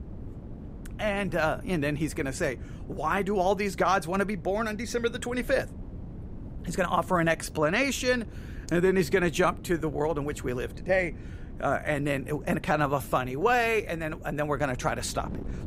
and uh, and then he's gonna say, why do all these gods want to be born on december the twenty fifth He's gonna offer an explanation, and then he's gonna jump to the world in which we live today. Uh, and then in kind of a funny way, and then, and then we're going to try to stop it.